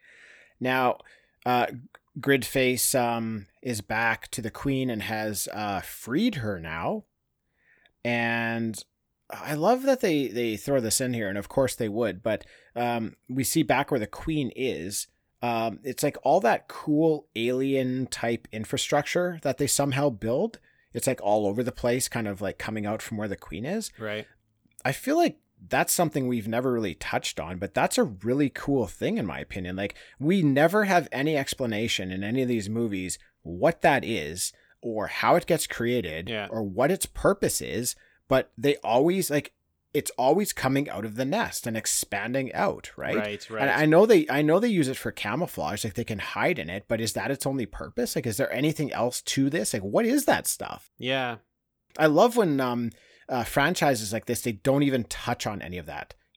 now uh grid face um is back to the queen and has uh, freed her now, and I love that they they throw this in here. And of course they would, but um, we see back where the queen is. Um, it's like all that cool alien type infrastructure that they somehow build. It's like all over the place, kind of like coming out from where the queen is. Right. I feel like that's something we've never really touched on, but that's a really cool thing in my opinion. Like we never have any explanation in any of these movies what that is or how it gets created yeah. or what its purpose is but they always like it's always coming out of the nest and expanding out right right, right. And I know they I know they use it for camouflage like they can hide in it but is that its only purpose like is there anything else to this like what is that stuff yeah I love when um uh, franchises like this they don't even touch on any of that